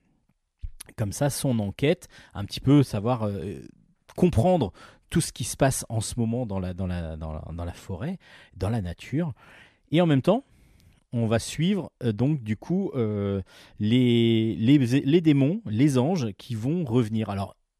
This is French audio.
comme ça son enquête, un petit peu savoir, euh, comprendre tout ce qui se passe en ce moment dans la, dans la, dans la, dans la forêt, dans la nature, et en même temps... On va suivre euh, donc du coup euh, les, les, les démons, les anges qui vont revenir. Alors